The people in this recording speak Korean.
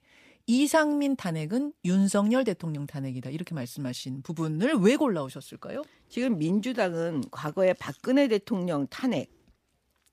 이상민 탄핵은 윤석열 대통령 탄핵이다. 이렇게 말씀하신 부분을 왜 골라오셨을까요? 지금 민주당은 과거에 박근혜 대통령 탄핵,